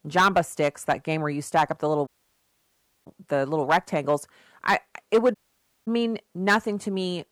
jamba sticks that game where you stack up the little the little rectangles i it would mean nothing to me